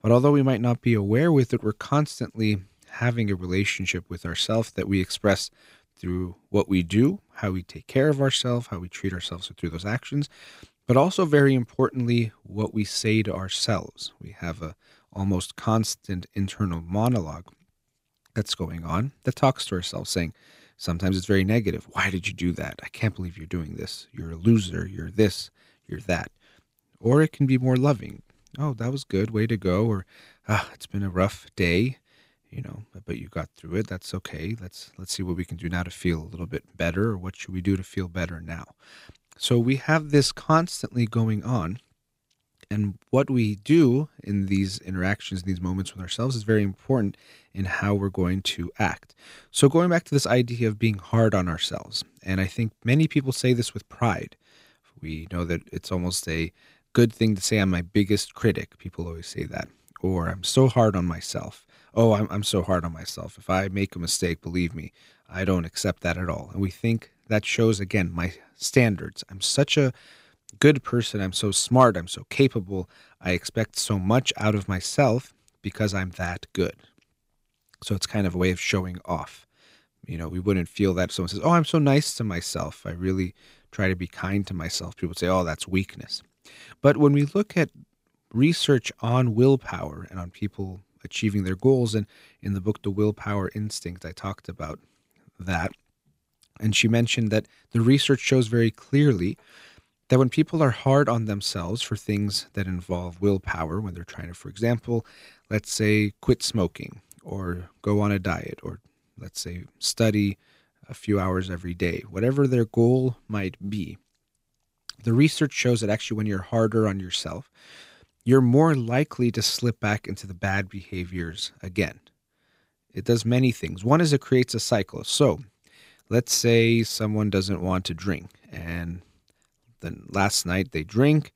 but although we might not be aware with it we're constantly having a relationship with ourselves that we express through what we do how we take care of ourselves how we treat ourselves through those actions but also very importantly what we say to ourselves we have a almost constant internal monologue that's going on that talks to ourselves saying sometimes it's very negative why did you do that i can't believe you're doing this you're a loser you're this you're that or it can be more loving oh that was good way to go or ah it's been a rough day you know but you got through it that's okay let's let's see what we can do now to feel a little bit better or what should we do to feel better now so we have this constantly going on and what we do in these interactions, in these moments with ourselves is very important in how we're going to act. So going back to this idea of being hard on ourselves, and I think many people say this with pride. We know that it's almost a good thing to say, I'm my biggest critic. People always say that. Or I'm so hard on myself. Oh, I'm, I'm so hard on myself. If I make a mistake, believe me, I don't accept that at all. And we think that shows, again, my standards. I'm such a Good person, I'm so smart, I'm so capable, I expect so much out of myself because I'm that good. So it's kind of a way of showing off. You know, we wouldn't feel that someone says, Oh, I'm so nice to myself. I really try to be kind to myself. People would say, Oh, that's weakness. But when we look at research on willpower and on people achieving their goals, and in the book, The Willpower Instinct, I talked about that. And she mentioned that the research shows very clearly. That when people are hard on themselves for things that involve willpower, when they're trying to, for example, let's say quit smoking or go on a diet or let's say study a few hours every day, whatever their goal might be, the research shows that actually when you're harder on yourself, you're more likely to slip back into the bad behaviors again. It does many things. One is it creates a cycle. So let's say someone doesn't want to drink and then last night they drink